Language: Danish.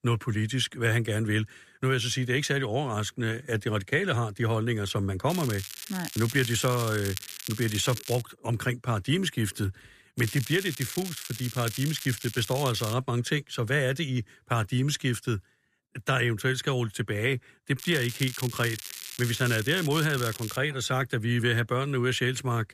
noget politisk, hvad han gerne vil. Nu vil jeg så sige, at det er ikke særlig overraskende, at de radikale har de holdninger, som man kommer med. Nej. Nu, bliver de så, øh, nu bliver de så brugt omkring paradigmeskiftet, men det bliver lidt diffust, fordi paradigmeskiftet består af ret mange ting. Så hvad er det i paradigmeskiftet? der eventuelt skal rulles tilbage, det bliver ikke helt konkret. Men hvis han i derimod havde været konkret og sagt, at vi vil have børnene ud af sjælsmark,